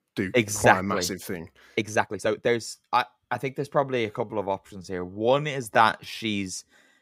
do exactly quite a massive thing. Exactly. So there's I, I think there's probably a couple of options here. One is that she's